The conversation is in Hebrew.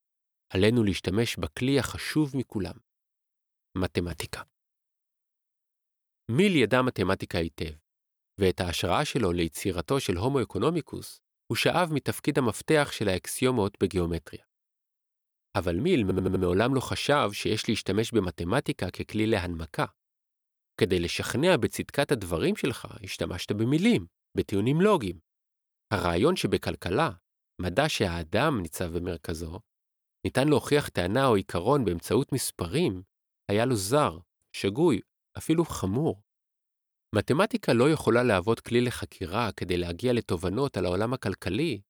עלינו להשתמש בכלי החשוב מכולם, מתמטיקה. מיל ידע מתמטיקה היטב, ואת ההשראה שלו ליצירתו של הומו אקונומיקוס, הוא שאב מתפקיד המפתח של האקסיומות בגיאומטריה. אבל מיל מעולם לא חשב שיש להשתמש במתמטיקה ככלי להנמקה. כדי לשכנע בצדקת הדברים שלך, השתמשת במילים, בטיעונים לוגיים. הרעיון שבכלכלה, מדע שהאדם ניצב במרכזו, ניתן להוכיח טענה או עיקרון באמצעות מספרים, היה לו זר, שגוי, אפילו חמור. מתמטיקה לא יכולה להוות כלי לחקירה כדי להגיע לתובנות על העולם הכלכלי,